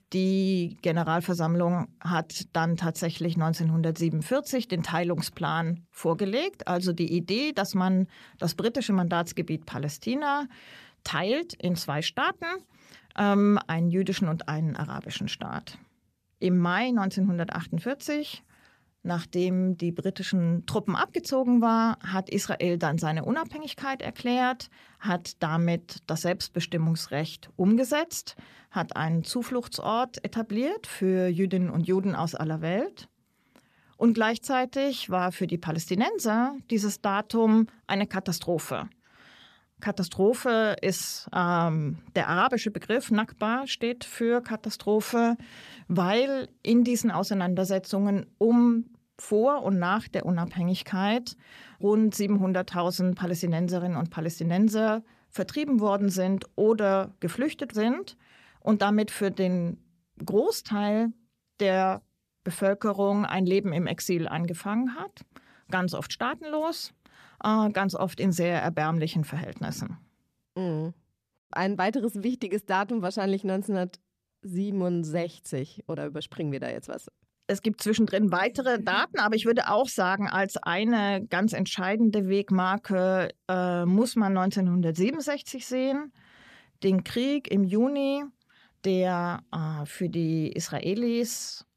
die Generalversammlung hat dann tatsächlich 1947 den Teilungsplan vorgelegt, also die Idee, dass man das britische Mandatsgebiet Palästina teilt in zwei Staaten, einen jüdischen und einen arabischen Staat. Im Mai 1948 Nachdem die britischen Truppen abgezogen waren, hat Israel dann seine Unabhängigkeit erklärt, hat damit das Selbstbestimmungsrecht umgesetzt, hat einen Zufluchtsort etabliert für Jüdinnen und Juden aus aller Welt und gleichzeitig war für die Palästinenser dieses Datum eine Katastrophe. Katastrophe ist ähm, der arabische Begriff, Nakba steht für Katastrophe, weil in diesen Auseinandersetzungen um die vor und nach der Unabhängigkeit rund 700.000 Palästinenserinnen und Palästinenser vertrieben worden sind oder geflüchtet sind und damit für den Großteil der Bevölkerung ein Leben im Exil angefangen hat, ganz oft staatenlos, ganz oft in sehr erbärmlichen Verhältnissen. Ein weiteres wichtiges Datum wahrscheinlich 1967 oder überspringen wir da jetzt was? Es gibt zwischendrin weitere Daten, aber ich würde auch sagen, als eine ganz entscheidende Wegmarke äh, muss man 1967 sehen, den Krieg im Juni, der äh, für die Israelis